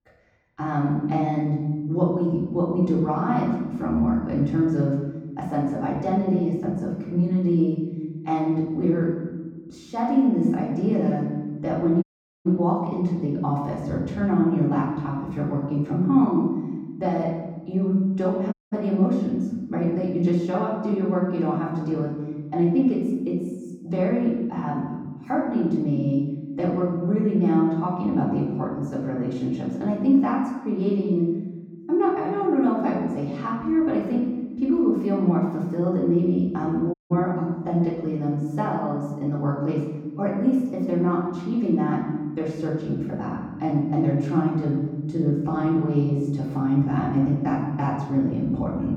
um, and what we what we derive from work in terms of a sense of identity, a sense of community, and we're shedding this idea that when you walk into the office or turn on your laptop if you're working from home, that you don't have any emotions right that you just show up do your work you don't have to deal with and i think it's it's very um, heartening to me that we're really now talking about the importance of relationships and i think that's creating i'm not i don't know if i would say happier but i think people who feel more fulfilled and maybe um, more authentically themselves in the workplace or at least if they're not achieving that they're searching for that and and they're trying to to find ways to find that. And I think that that's really important.